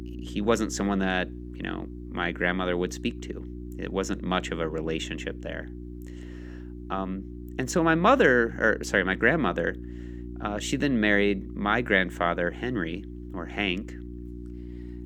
he wasn't someone that you know my grandmother would speak to. It wasn't much of a relationship there. Um, and so my mother, or sorry, my grandmother, uh, she then married my grandfather, Henry, or Hank.